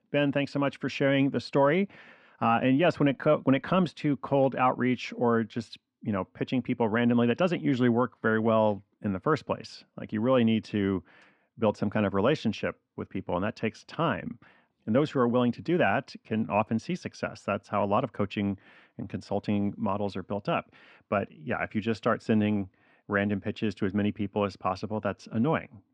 Ben, thanks so much for sharing the story. Uh, and yes, when it co- when it comes to cold outreach or just, you know, pitching people randomly, that doesn't usually work very well in the first place. Like you really need to build some kind of relationship with people and that takes time and those who are willing to do that can often see success that's how a lot of coaching and consulting models are built up but yeah if you just start sending random pitches to as many people as possible that's annoying